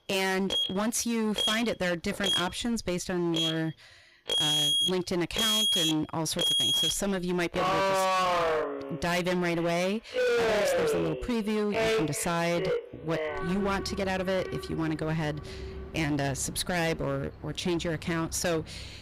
And once you find it, there are different options based on your uh, LinkedIn account and all sorts of things. So some of you might be able to just dive in right away. Others, there's a little preview. You can decide what you want to get out of it. If you want to go ahead and uh, subscribe or or change your account, so